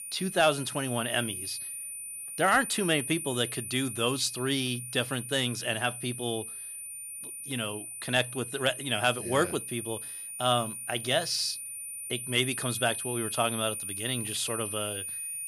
2021 Emmys. There aren't too many people that could do those three different things and have people, you know, connect with the, you know, have it work yeah. with people. um I guess it maybe comes back to what we were talking about at the beginning, just sort of a.